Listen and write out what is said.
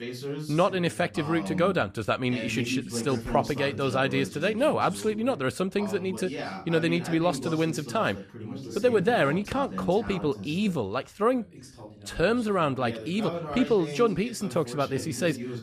Not an effective route to go down. Does that mean that you should sh- still propagate those ideas today? No, absolutely not. There are some things that need to, you know, they need to be lost to the winds of time. But they were there, and you can't call people evil, like throwing terms around like evil. People, John Peterson talks about this. He says,